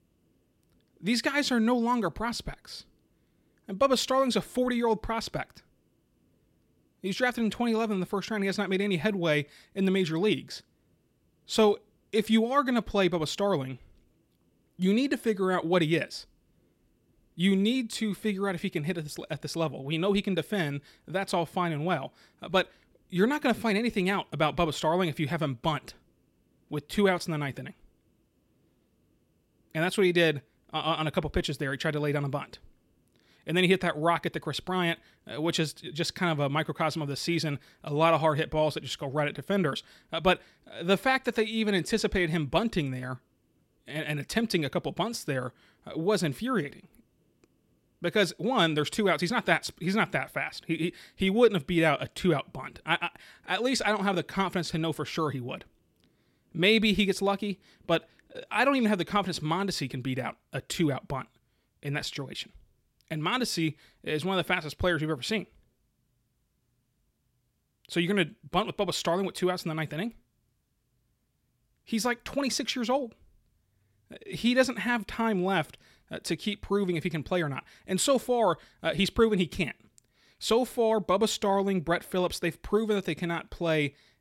These guys are no longer prospects, and Bubba Starling's a 40-year-old prospect. He's drafted in 2011 in the first round. He has not made any headway in the major leagues. So if you are going to play Bubba Starling, you need to figure out what he is. You need to figure out if he can hit at this, at this level. We know he can defend. That's all fine and well. But you're not going to find anything out about Bubba Starling if you have him bunt with two outs in the ninth inning. And that's what he did on a couple pitches there. He tried to lay down a bunt. And then he hit that rocket at the Chris Bryant, which is just kind of a microcosm of the season. A lot of hard hit balls that just go right at defenders. But the fact that they even anticipated him bunting there and attempting a couple bunts there was infuriating because one there's two outs he's not that he's not that fast he he wouldn't have beat out a two out bunt I, I at least i don't have the confidence to know for sure he would maybe he gets lucky but i don't even have the confidence mondesi can beat out a two out bunt in that situation and mondesi is one of the fastest players you've ever seen so you're going to bunt with bubba starling with two outs in the ninth inning he's like 26 years old he doesn't have time left uh, to keep proving if he can play or not. And so far, uh, he's proven he can't. So far, Bubba Starling, Brett Phillips, they've proven that they cannot play